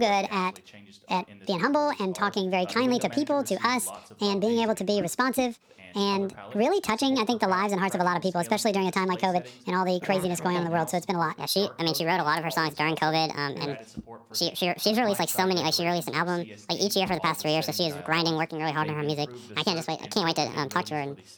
at at being humble and talking very kindly to people to us and being able to be responsive and really touching i think the lives and hearts of a lot of people especially during a time like covid and all the craziness yeah, okay. going on in the world so it's been a lot yeah she i mean she wrote a lot of her songs during covid um and she she she's released like so many like she released an album like each year for the past 3 years so she is grinding working really hard on her music. And I can't just wait. I can't wait to um, talk to her and